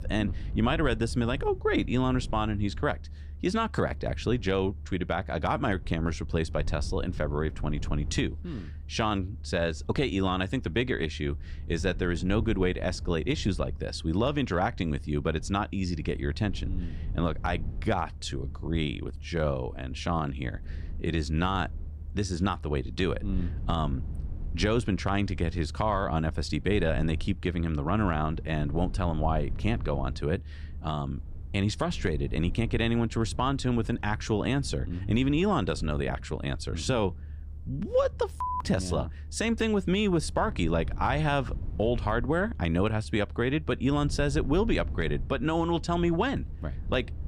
and you might have read this and be like oh great elon responded and he's correct He's not correct. Actually, Joe tweeted back. I got my cameras replaced by Tesla in February of 2022. Hmm. Sean says, okay, Elon, I think the bigger issue is that there is no good way to escalate issues like this. We love interacting with you, but it's not easy to get your attention. Hmm. And look, I got to agree with Joe and Sean here. It is not, this is not the way to do it. Hmm. Um, Joe's been trying to get his car on FSD beta and they keep giving him the runaround and won't tell him why it can't go onto it. Um, and he's frustrated and he can't get anyone to respond to him with an actual answer. Mm-hmm. And even Elon doesn't know the actual answer. Mm-hmm. So what the fuck, Tesla? Yeah. Same thing with me with Sparky. Like I have old hardware. I know it has to be upgraded, but Elon says it will be upgraded, but no one will tell me when, right? Like